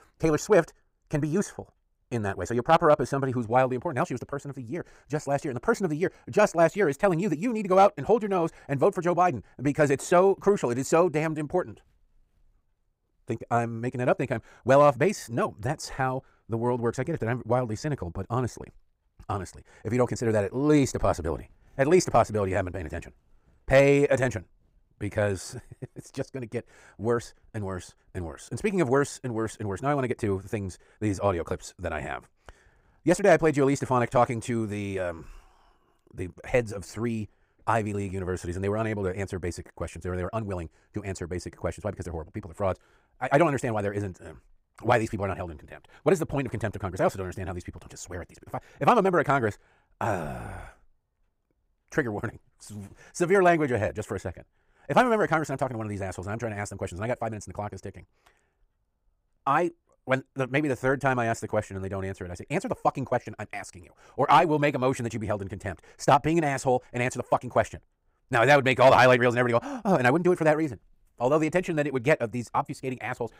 Taylor Swift can be useful. In that way. So you prop her up as somebody who's wildly important. Now she was the person of the year just last year. And the person of the year just last year is telling you that you need to go out and hold your nose and vote for Joe Biden because it's so crucial. It is so damned important. Think I'm making that up? Think I'm well off base? No, that's how the world works. I get it that I'm wildly cynical, but honestly. Honestly, if you don't consider that at least a possibility, at least a possibility you haven't been paying attention, pay attention because it's just going to get worse and worse and worse. And speaking of worse and worse and worse, now I want to get to the things, these audio clips that I have. Yesterday I played you, Elise Stefanik, talking to the. Um, the heads of three Ivy League universities, and they were unable to answer basic questions. they were, they were unwilling to answer basic questions. Why Because they're horrible people, they're frauds. I, I don't understand why there isn't uh, why these people are not held in contempt. What is the point of contempt of Congress? I also don't understand how these people don't just swear at these. People. If, I, if I'm a member of Congress, uh, trigger warning. Severe language ahead, just for a second. If I'm a member of Congress and I'm talking to one of these assholes and I'm trying to ask them questions, and I got five minutes and the clock is ticking, I, when the, maybe the third time I ask the question and they don't answer it, I say, Answer the fucking question I'm asking you, or I will make a motion that you be held in contempt. Stop being an asshole and answer the fucking question. Now, that would make all the highlight reels and everybody go, oh, and I wouldn't do it for that reason. Although the attention that it would get of these obfuscating assholes